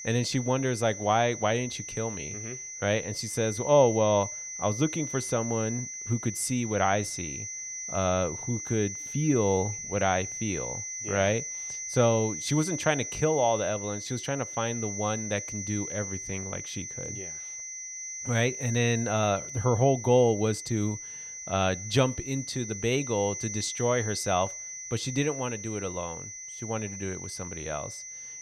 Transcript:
and then she wonders like why why didn't you kill me mm-hmm. right and she says oh well I was looking for someone who could see what I see, uh, who could feel what I feel, yeah. right? So she wasn't trying to kill all the Evelyns. She was trying to find the one that can do everything like she could, yeah, right. And then uh, her whole goal was to uh, jump into the bagel to destroy herself, but she didn't want to do it alone. She wanted to do it with somebody else,